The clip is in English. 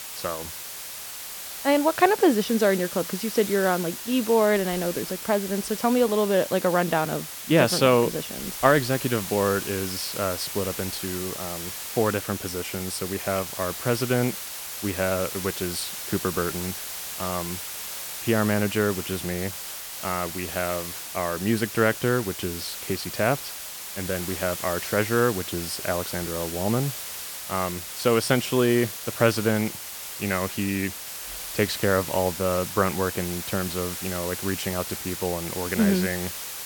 so. And what kind of positions are in your club? Because you said you're on like e board, and I know there's like presidents. So tell me a little bit, like a rundown of yeah. Different so positions. our executive board is uh, split up into um, four different positions. So we have our president, we have which is Cooper Burton, um, PR manager, which is me. Uh, we have our music director, which is Casey Taft. And then we have our treasurer, which is Alexandra Walman. Um, so essentially, the president, you know, he takes care of all the brunt work in terms of, you know, like reaching out to people and organizing